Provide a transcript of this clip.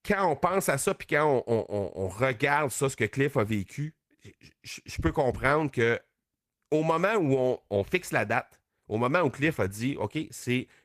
quand on pense à ça, puis quand on, on, on regarde ça, ce que Cliff a vécu, je peux comprendre qu'au moment où on, on fixe la date, au moment où Cliff a dit, OK, c'est